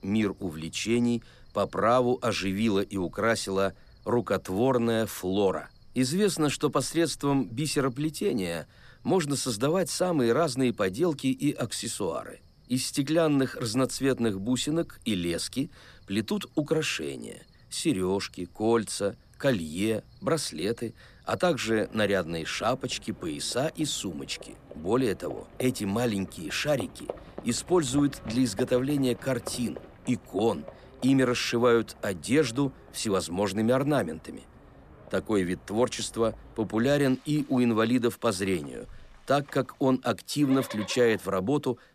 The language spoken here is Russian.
«Мир увлечений» по праву оживила и украсила рукотворная флора. Известно, что посредством бисероплетения можно создавать самые разные поделки и аксессуары. Из стеклянных разноцветных бусинок и лески плетут украшения – сережки, кольца, колье, браслеты, а также нарядные шапочки, пояса и сумочки. Более того, эти маленькие шарики – используют для изготовления картин, икон, ими расшивают одежду всевозможными орнаментами. Такой вид творчества популярен и у инвалидов по зрению, так как он активно включает в работу